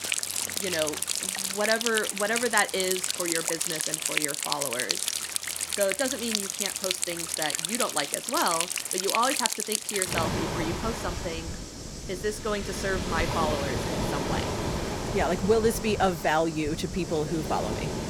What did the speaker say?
you know, whatever whatever that is for your business and for your followers. So, it doesn't mean you can't post things that you don't like as well, but you always have to think to yourself before you post something, is this going to serve my followers in some way? Yeah. Like, will this be of value to people who follow me?